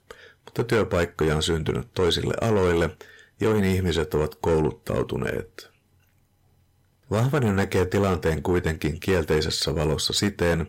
mutta työpaikkoja on syntynyt toisille aloille, joihin ihmiset ovat kouluttautuneet. Vahvanen näkee tilanteen kuitenkin kielteisessä valossa siten,